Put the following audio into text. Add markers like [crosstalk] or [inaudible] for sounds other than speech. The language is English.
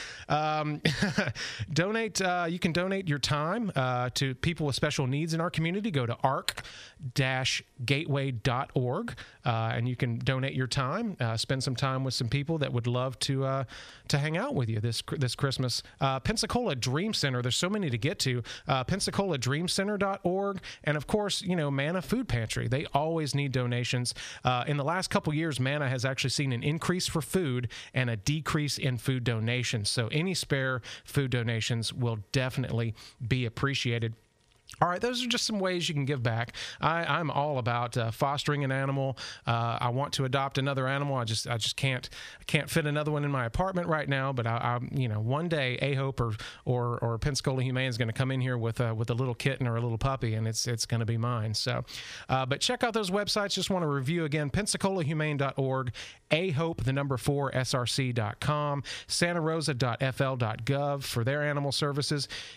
Um, [laughs] donate. uh, You can donate your time uh, to people with special needs in our community. Go to arc-gateway.org and you can donate your time. uh, Spend some time with some people that would love to. to hang out with you this this Christmas. Uh, Pensacola Dream Center, there's so many to get to. Uh, PensacolaDreamCenter.org, and of course, you know, Mana Food Pantry. They always need donations. Uh, in the last couple years, Mana has actually seen an increase for food and a decrease in food donations. So any spare food donations will definitely be appreciated. All right, those are just some ways you can give back. I, I'm i all about uh, fostering an animal. Uh, I want to adopt another animal. I just I just can't. Can't fit another one in my apartment right now, but I, I you know, one day a hope or or or Pensacola Humane is going to come in here with a with a little kitten or a little puppy, and it's it's going to be mine. So, uh, but check out those websites. Just want to review again PensacolaHumane.org, a hope the number four src.com, Santa for their animal services.